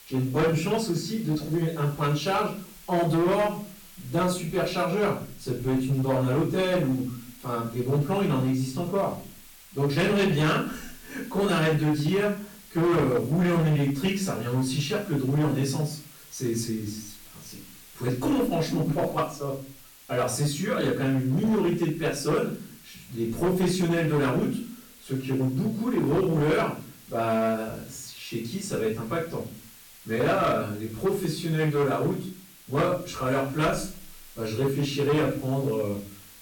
j'ai une bonne chance aussi de trouver un point de charge en dehors d'un superchargeur. Ça peut être une borne à l'hôtel ou. Enfin, des bons plans, il en existe encore. Donc j'aimerais bien qu'on arrête de dire. Que rouler en électrique, ça revient aussi cher que de rouler en essence. C'est c'est, c'est, c'est, faut être con franchement pour croire ça. Alors c'est sûr, il y a quand même une minorité de personnes, les professionnels de la route, ceux qui roulent beaucoup, les gros rouleurs, bah chez qui ça va être impactant. Mais là, les professionnels de la route, moi je serai à leur place, bah je réfléchirai à prendre